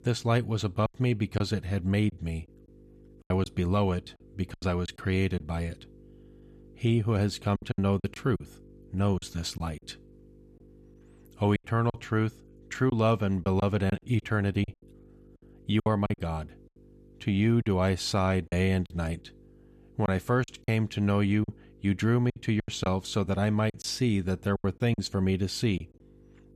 This light was above me because it had made me. I was below it. Because I was created by it. He who has come to know the truth knows this light. O eternal truth, true love, and beloved eternity, you are my God. To you do I sigh day and night. When I first came to know you, you drew me to yourself so that I might see that there were things for me to see,